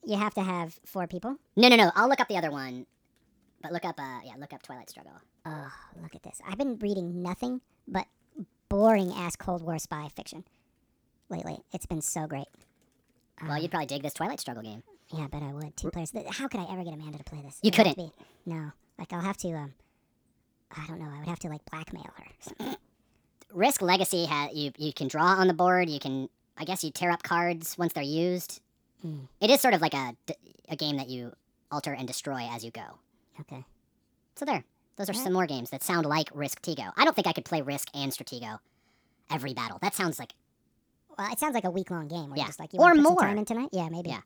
you have to have four people. No, no, no. I'll look up the other one. But look up uh yeah, look up Twilight Struggle. Oh, look at this. I've been reading nothing but boring ass Cold War spy fiction lately it's been so great well um, you'd probably dig this twilight struggle game yeah i bet i would two R- players the, how could i ever get amanda to play this you would couldn't be, no like i'll have to um i don't know i would have to like blackmail her or something. risk legacy has you you can draw on the board you can i guess you tear up cards once they're used mm. it is sort of like a a game that you alter and destroy as you go. Okay. So there, those are All some right. more games that sound like risk Tigo. I don't think I could play risk and Stratego every battle. That sounds like, well, it sounds like a week long game where yeah. you're just like, you want more time in tonight. Yeah. Maybe. Yeah.